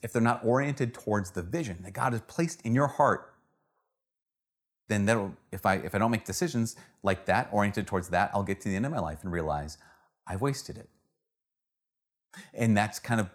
if they're not oriented towards the vision that god has placed in your heart then that if i if i don't make decisions like that oriented towards that i'll get to the end of my life and realize i've wasted it and that's kind of